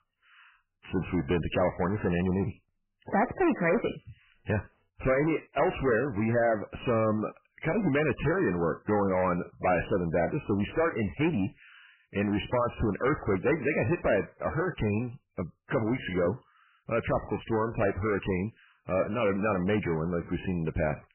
since we've been to California for an annual meeting. That's pretty crazy. So, Amy. Elsewhere, we have some kind of humanitarian work going on by a Southern Baptist. So, we start in Haiti in response to an earthquake. They they got hit by a, a hurricane a couple of weeks ago, a tropical storm type hurricane, uh, not a not a major one like we've seen in the past.